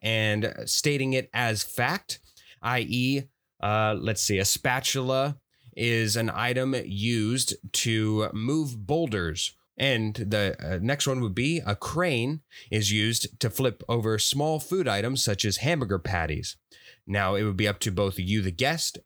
and stating it as fact, i.e., uh, let's see, a spatula is an item used to move boulders. And the uh, next one would be a crane is used to flip over small food items such as hamburger patties. Now, it would be up to both you, the guest,